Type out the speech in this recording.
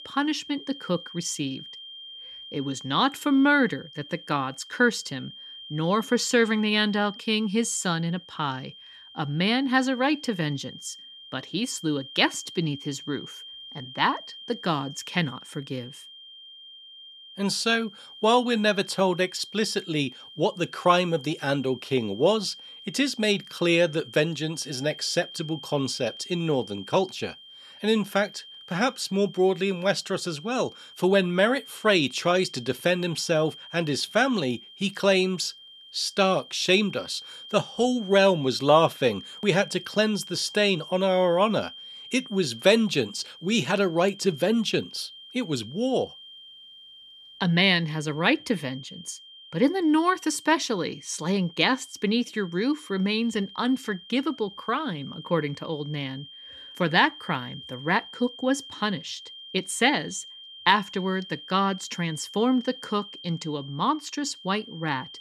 punishment the cook received. It was not for murder that the gods cursed him, nor for serving the Andal king, his son, in a pie. A man has a right to vengeance, but he slew a guest beneath his roof, and that the gods cannot forgive. And so, while we're never told explicitly what the crime of the Andal king was, it is made clear that vengeance is an acceptable concept in Northern culture, and in fact, Perhaps more broadly in Westeros as well, for when Merritt Frey tries to defend himself and his family, he claims, Stark shamed us. The whole realm was laughing. We had to cleanse the stain on our honor. It was vengeance. We had a right to vengeance. It was war. A man has a right to vengeance. But in the North especially, slaying guests beneath your roof remains an unforgivable crime, according to Old Nan. For that crime, the rat cook was punished. It says afterward the gods transformed the cook into a monstrous white rat